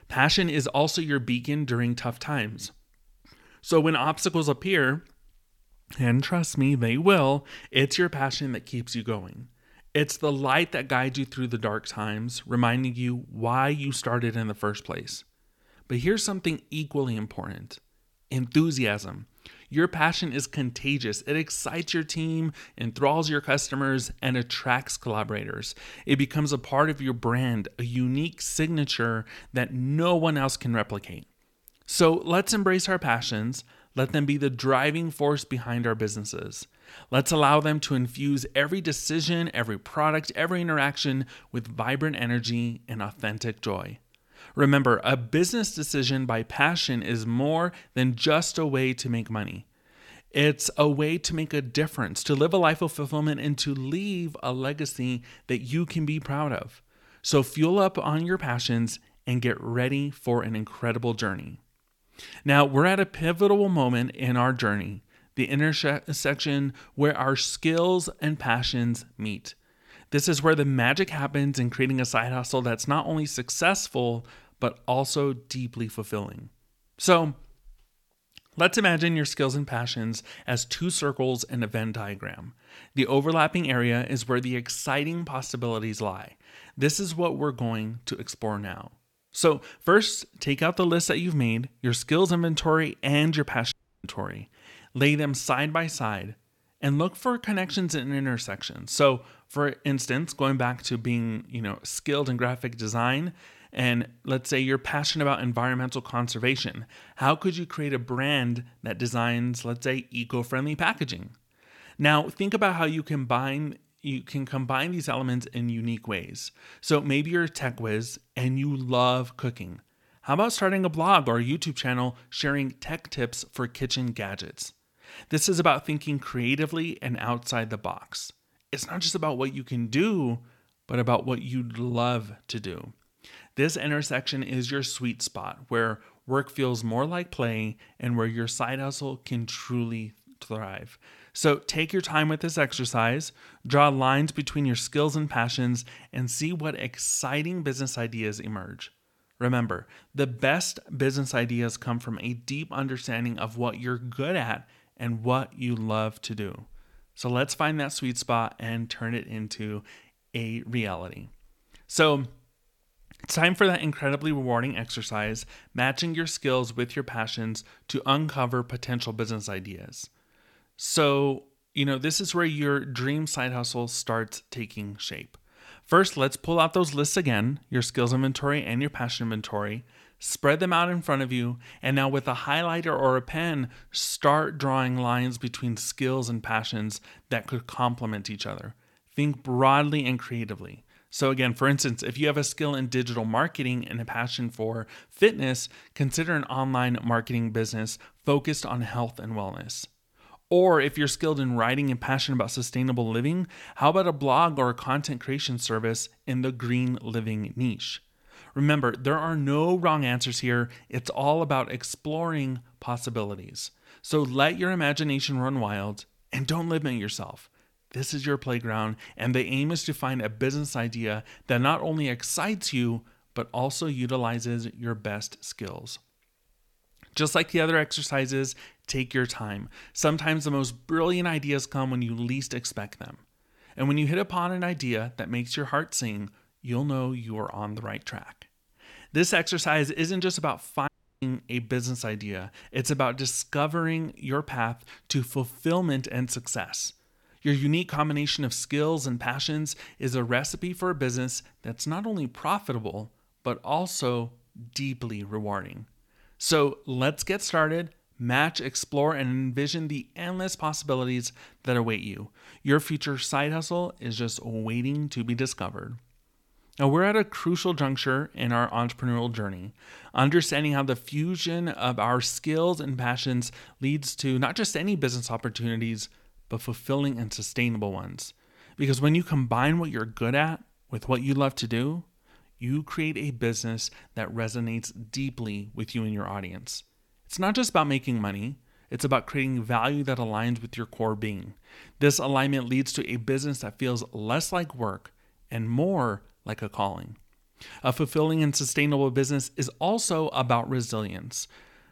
Passion is also your beacon during tough times. So when obstacles appear, and trust me, they will. It's your passion that keeps you going. It's the light that guides you through the dark times, reminding you why you started in the first place. But here's something equally important enthusiasm. Your passion is contagious. It excites your team, enthralls your customers, and attracts collaborators. It becomes a part of your brand, a unique signature that no one else can replicate. So let's embrace our passions. Let them be the driving force behind our businesses. Let's allow them to infuse every decision, every product, every interaction with vibrant energy and authentic joy. Remember, a business decision by passion is more than just a way to make money, it's a way to make a difference, to live a life of fulfillment, and to leave a legacy that you can be proud of. So, fuel up on your passions and get ready for an incredible journey. Now, we're at a pivotal moment in our journey, the intersection where our skills and passions meet. This is where the magic happens in creating a side hustle that's not only successful, but also deeply fulfilling. So, let's imagine your skills and passions as two circles in a Venn diagram. The overlapping area is where the exciting possibilities lie. This is what we're going to explore now so first take out the list that you've made your skills inventory and your passion inventory lay them side by side and look for connections and intersections so for instance going back to being you know skilled in graphic design and let's say you're passionate about environmental conservation how could you create a brand that designs let's say eco-friendly packaging now think about how you combine you can combine these elements in unique ways. So, maybe you're a tech whiz and you love cooking. How about starting a blog or a YouTube channel sharing tech tips for kitchen gadgets? This is about thinking creatively and outside the box. It's not just about what you can do, but about what you'd love to do. This intersection is your sweet spot where work feels more like play and where your side hustle can truly thrive. So, take your time with this exercise, draw lines between your skills and passions, and see what exciting business ideas emerge. Remember, the best business ideas come from a deep understanding of what you're good at and what you love to do. So, let's find that sweet spot and turn it into a reality. So, it's time for that incredibly rewarding exercise matching your skills with your passions to uncover potential business ideas. So, you know, this is where your dream side hustle starts taking shape. First, let's pull out those lists again, your skills inventory and your passion inventory, spread them out in front of you, and now with a highlighter or a pen, start drawing lines between skills and passions that could complement each other. Think broadly and creatively. So, again, for instance, if you have a skill in digital marketing and a passion for fitness, consider an online marketing business focused on health and wellness. Or, if you're skilled in writing and passionate about sustainable living, how about a blog or a content creation service in the green living niche? Remember, there are no wrong answers here. It's all about exploring possibilities. So let your imagination run wild and don't limit yourself. This is your playground, and the aim is to find a business idea that not only excites you, but also utilizes your best skills. Just like the other exercises, Take your time. Sometimes the most brilliant ideas come when you least expect them. And when you hit upon an idea that makes your heart sing, you'll know you are on the right track. This exercise isn't just about finding a business idea, it's about discovering your path to fulfillment and success. Your unique combination of skills and passions is a recipe for a business that's not only profitable, but also deeply rewarding. So let's get started. Match, explore, and envision the endless possibilities that await you. Your future side hustle is just waiting to be discovered. Now, we're at a crucial juncture in our entrepreneurial journey, understanding how the fusion of our skills and passions leads to not just any business opportunities, but fulfilling and sustainable ones. Because when you combine what you're good at with what you love to do, you create a business that resonates deeply with you and your audience. It's not just about making money. It's about creating value that aligns with your core being. This alignment leads to a business that feels less like work and more like a calling. A fulfilling and sustainable business is also about resilience.